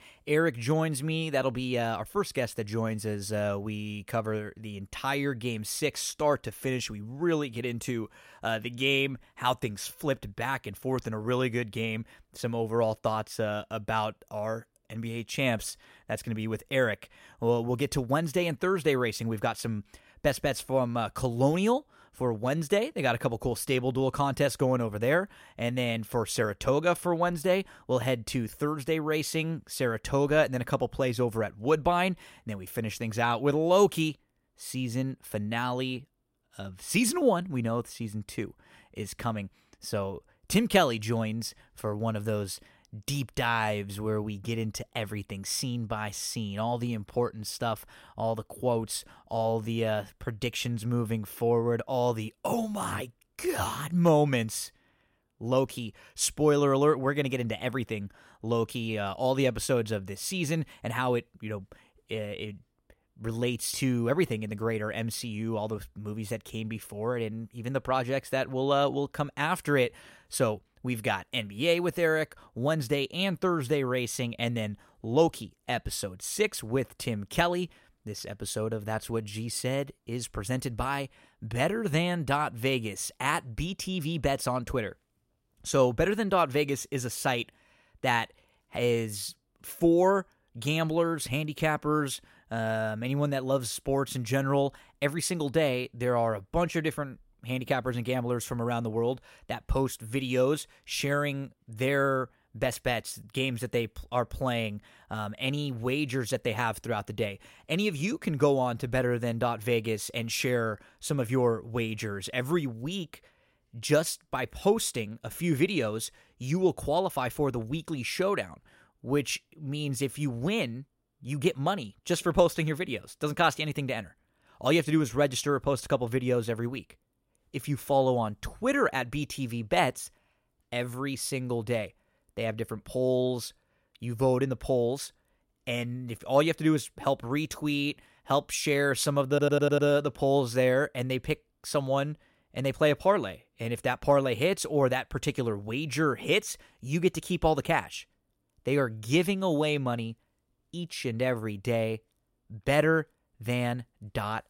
Eric joins me. That'll be uh, our first guest that joins as uh, we cover the entire game six, start to finish. We really get into uh, the game, how things flipped back and forth in a really good game, some overall thoughts uh, about our NBA champs. That's going to be with Eric. Well, we'll get to Wednesday and Thursday racing. We've got some best bets from uh, colonial for wednesday they got a couple cool stable dual contests going over there and then for saratoga for wednesday we'll head to thursday racing saratoga and then a couple plays over at woodbine and then we finish things out with loki season finale of season one we know season two is coming so tim kelly joins for one of those Deep dives where we get into everything, scene by scene, all the important stuff, all the quotes, all the uh, predictions moving forward, all the oh my god moments. Loki. Spoiler alert: We're gonna get into everything. Loki. Uh, all the episodes of this season and how it, you know, it, it relates to everything in the greater MCU, all the movies that came before it, and even the projects that will uh, will come after it. So we've got nba with eric wednesday and thursday racing and then loki episode 6 with tim kelly this episode of that's what g said is presented by better than dot vegas at btvbets on twitter so better dot vegas is a site that has four gamblers handicappers um, anyone that loves sports in general every single day there are a bunch of different Handicappers and gamblers from around the world that post videos sharing their best bets, games that they p- are playing, um, any wagers that they have throughout the day. Any of you can go on to BetterThan.Vegas and share some of your wagers. Every week, just by posting a few videos, you will qualify for the weekly showdown, which means if you win, you get money just for posting your videos. It doesn't cost you anything to enter. All you have to do is register or post a couple videos every week. If you follow on Twitter at BTVBets every single day, they have different polls. You vote in the polls, and if all you have to do is help retweet, help share some of the, the polls there, and they pick someone and they play a parlay. And if that parlay hits or that particular wager hits, you get to keep all the cash. They are giving away money each and every day better than Dot